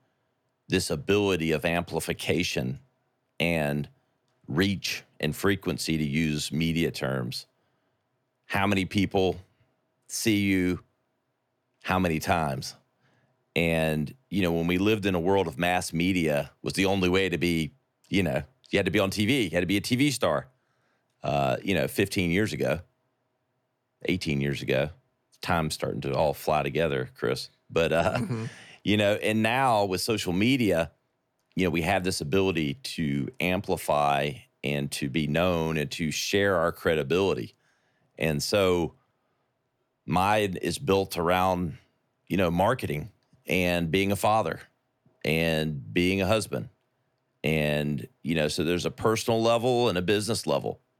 this ability of amplification and reach and frequency to use media terms. How many people see you? How many times? And, you know, when we lived in a world of mass media, was the only way to be, you know, you had to be on TV, you had to be a TV star, uh, you know, 15 years ago, 18 years ago. Time's starting to all fly together, Chris. But, uh, mm-hmm. you know, and now with social media, you know, we have this ability to amplify and to be known and to share our credibility. And so mine is built around, you know, marketing and being a father and being a husband. And, you know, so there's a personal level and a business level.